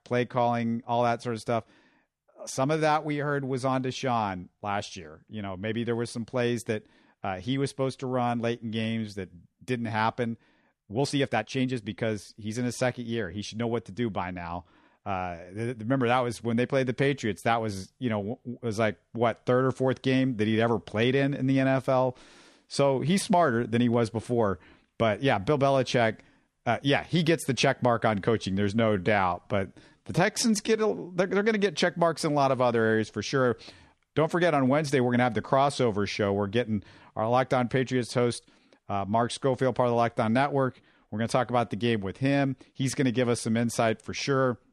play calling, all that sort of stuff. Some of that we heard was on Deshaun last year. You know, maybe there were some plays that uh, he was supposed to run late in games that didn't happen. We'll see if that changes because he's in his second year. He should know what to do by now. Uh, remember, that was when they played the Patriots. That was, you know, was like what third or fourth game that he'd ever played in in the NFL. So he's smarter than he was before. But yeah, Bill Belichick. Uh, yeah, he gets the check mark on coaching. There's no doubt. But the Texans get a, they're, they're going to get check marks in a lot of other areas for sure. Don't forget on Wednesday we're going to have the crossover show. We're getting our lockdown Patriots host, uh, Mark Schofield, part of the lockdown network. We're going to talk about the game with him. He's going to give us some insight for sure.